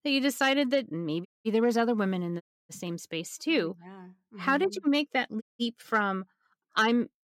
that you decided that maybe there was other women in the same space too, yeah. mm-hmm. how did you make that leap from "I'm